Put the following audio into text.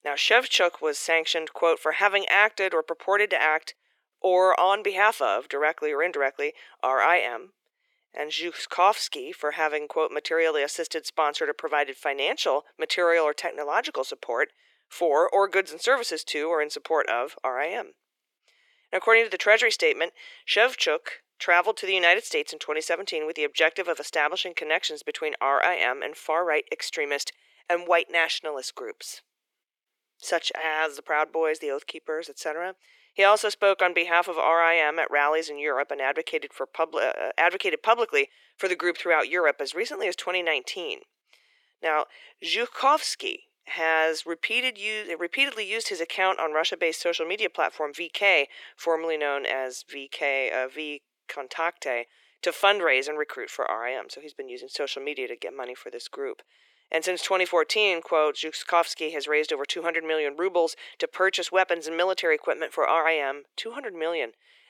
now, Shevchuk was sanctioned, quote, for having acted or purported to act or on behalf of, directly or indirectly, RIM. And Zhukovsky for having, quote, materially assisted, sponsored, or provided financial, material, or technological support for, or goods and services to, or in support of RIM. And according to the Treasury statement, Shevchuk traveled to the United States in 2017 with the objective of establishing connections between RIM and far right extremist and white nationalist groups such as the Proud Boys, the Oath Keepers, etc. He also spoke on behalf of RIM at rallies in Europe and advocated for publi- uh, advocated publicly for the group throughout Europe as recently as 2019. Now, Zhukovsky has repeated use- uh, repeatedly used his account on Russia-based social media platform VK, formerly known as VK, uh, VKontakte, to fundraise and recruit for RIM. So he's been using social media to get money for this group and since 2014 quotes zukovsky has raised over 200 million rubles to purchase weapons and military equipment for rim 200 million